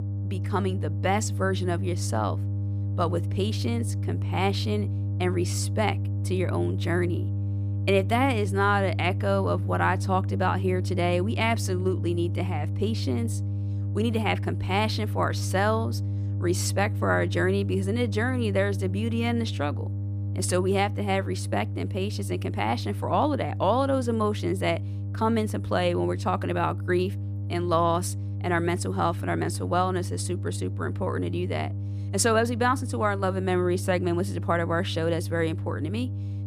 becoming the best version of yourself but with patience compassion and respect to your own journey and if that is not an echo of what i talked about here today we absolutely need to have patience we need to have compassion for ourselves respect for our journey because in a the journey there's the beauty and the struggle and so, we have to have respect and patience and compassion for all of that, all of those emotions that come into play when we're talking about grief and loss and our mental health and our mental wellness is super, super important to do that. And so, as we bounce into our love and memory segment, which is a part of our show that's very important to me